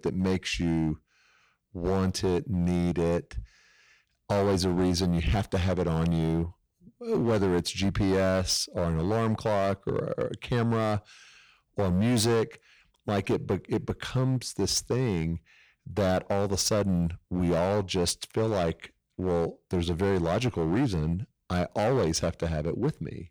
that makes you want it need it always a reason you have to have it on you whether it's gps or an alarm clock or a camera or music like it it becomes this thing that all of a sudden we all just feel like well there's a very logical reason I always have to have it with me